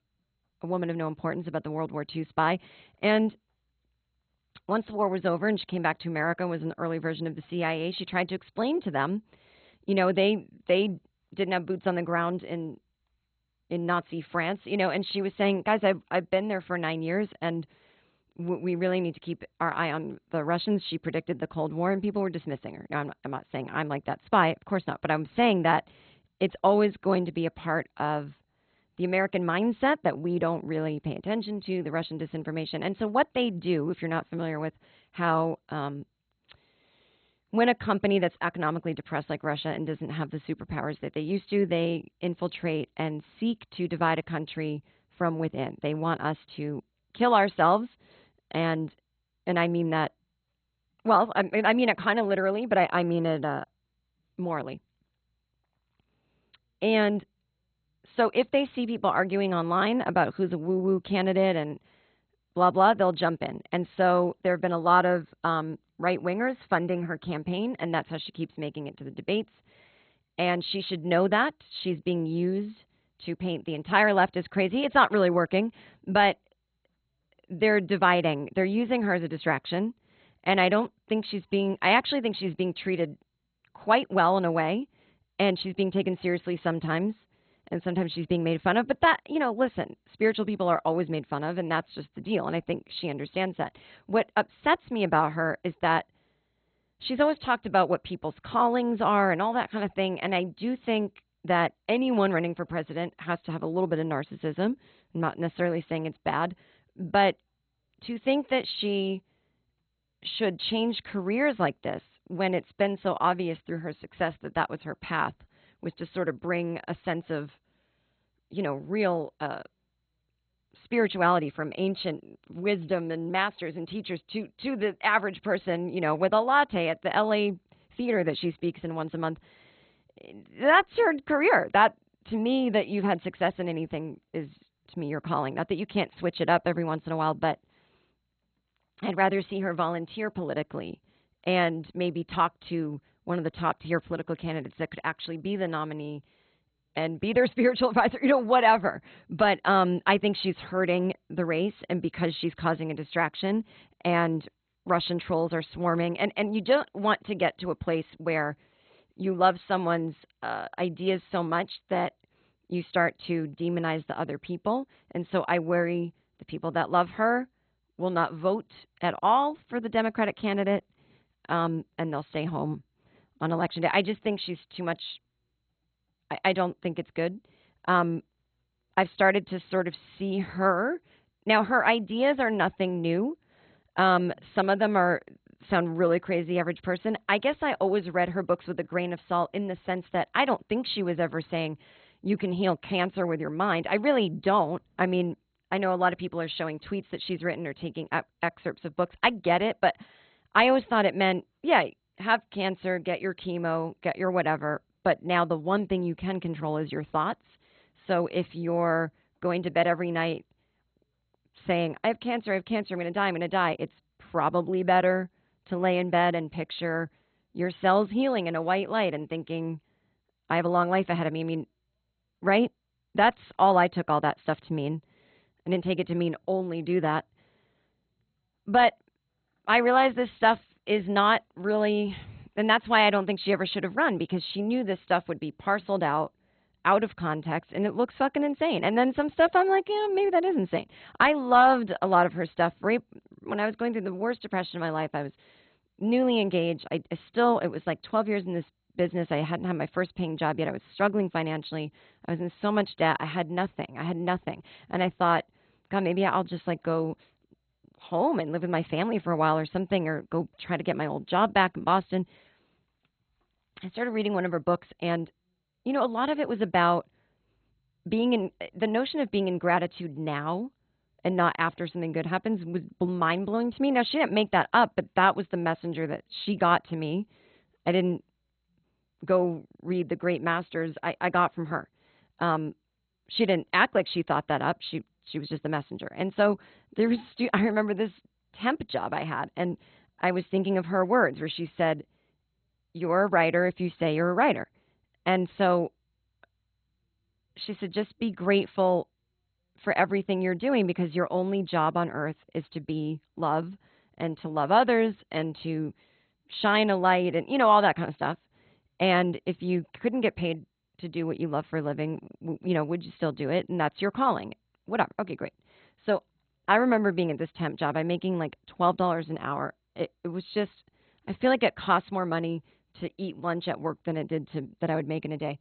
a woman of no importance about the world war ii spy and once the war was over and she came back to america and was an early version of the cia she tried to explain to them you know they they didn't have boots on the ground and in Nazi France, you know, and she was saying, Guys, I've, I've been there for nine years and we really need to keep our eye on the Russians. She predicted the Cold War and people were dismissing her. Now, I'm not saying I'm like that spy, of course not, but I'm saying that it's always going to be a part of the American mindset that we don't really pay attention to the Russian disinformation. And so, what they do, if you're not familiar with how, um, when a company that's economically depressed like Russia and doesn't have the superpowers that they used to, they infiltrate and seek to divide a country from within. They want us to kill ourselves, and and I mean that. Well, I, I mean it kind of literally, but I, I mean it uh, morally. And so, if they see people arguing online about who's a woo woo candidate and. Blah blah, they'll jump in, and so there have been a lot of um, right wingers funding her campaign, and that's how she keeps making it to the debates. And she should know that she's being used to paint the entire left as crazy. It's not really working, but they're dividing. They're using her as a distraction, and I don't think she's being. I actually think she's being treated quite well in a way, and she's being taken seriously sometimes and sometimes she's being made fun of but that you know listen spiritual people are always made fun of and that's just the deal and i think she understands that what upsets me about her is that she's always talked about what people's callings are and all that kind of thing and i do think that anyone running for president has to have a little bit of narcissism I'm not necessarily saying it's bad but to think that she should change careers like this when it's been so obvious through her success that that was her path was to sort of bring a sense of, you know, real uh, spirituality from ancient wisdom and masters and teachers to, to the average person, you know, with a latte at the L.A. theater that she speaks in once a month. That's her career. That, to me, that you've had success in anything is, to me, your calling. Not that you can't switch it up every once in a while, but I'd rather see her volunteer politically. And maybe talk to one of the top tier to political candidates that could actually be the nominee and be their spiritual advisor, you know, whatever. But um, I think she's hurting the race and because she's causing a distraction and Russian trolls are swarming. And, and you don't want to get to a place where you love someone's uh, ideas so much that you start to demonize the other people. And so I worry the people that love her will not vote at all for the Democratic candidate. Um, and they'll stay home on Election Day. I just think she's too much. I, I don't think it's good. Um, I've started to sort of see her now. Her ideas are nothing new. Um, some of them are sound really crazy. The average person, I guess. I always read her books with a grain of salt, in the sense that I don't think she was ever saying you can heal cancer with your mind. I really don't. I mean, I know a lot of people are showing tweets that she's written or taking ep- excerpts of books. I get it, but. I always thought it meant, yeah, have cancer, get your chemo, get your whatever. But now the one thing you can control is your thoughts. So if you're going to bed every night saying, I have cancer, I have cancer, I'm going to die, I'm going to die, it's probably better to lay in bed and picture your cells healing in a white light and thinking, I have a long life ahead of me. I mean, right? That's all I took all that stuff to mean. I didn't take it to mean only do that. But I realize this stuff is not really, and that's why I don't think she ever should have run because she knew this stuff would be parceled out, out of context, and it looks fucking insane. And then some stuff I'm like, yeah, maybe that is insane. I loved a lot of her stuff. When I was going through the worst depression of my life, I was newly engaged. I still, it was like 12 years in this business. I hadn't had my first paying job yet. I was struggling financially. I was in so much debt. I had nothing. I had nothing. And I thought, God, maybe I'll just like go home and live with my family for a while or something or go try to get my old job back in Boston. I started reading one of her books and you know a lot of it was about being in the notion of being in gratitude now and not after something good happens was mind blowing to me. Now she didn't make that up, but that was the messenger that she got to me. I didn't go read the great masters I, I got from her. Um she didn't act like she thought that up. She she was just the messenger. And so there was, I remember this temp job I had, and I was thinking of her words where she said, You're a writer if you say you're a writer. And so she said, Just be grateful for everything you're doing because your only job on earth is to be love and to love others and to shine a light and, you know, all that kind of stuff. And if you couldn't get paid to do what you love for a living, you know, would you still do it? And that's your calling. Whatever. Okay, great. So, I remember being at this temp job. I'm making like twelve dollars an hour. It, it was just, I feel like it costs more money to eat lunch at work than it did to that I would make in a day.